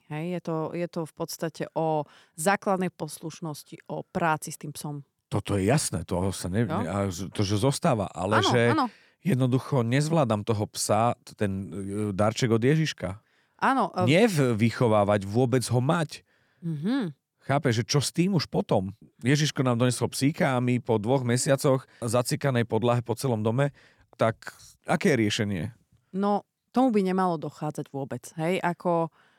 Hej? Je, to, je to v podstate o základnej poslušnosti, o práci s tým psom. Toto je jasné. Sa ne... To, že zostáva, ale ano, že ano. jednoducho nezvládam toho psa, ten darček od Ježiška. Áno. Nevychovávať vôbec ho mať. Mhm. Chápeš, že čo s tým už potom? Ježiško nám doneslo psíka a my po dvoch mesiacoch zacikanej podlahe po celom dome, tak aké je riešenie? No, tomu by nemalo dochádzať vôbec. Hej, ako...